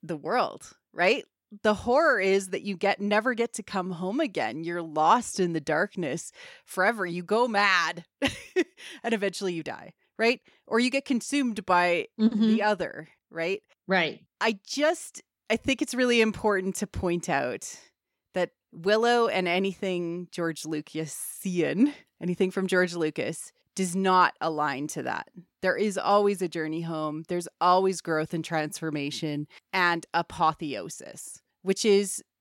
the world, right? The horror is that you get never get to come home again. You're lost in the darkness forever. You go mad and eventually you die, right? Or you get consumed by mm-hmm. the other, right? Right. I just I think it's really important to point out that Willow and anything George Lucasian, anything from George Lucas does not align to that. There is always a journey home. There's always growth and transformation and apotheosis which is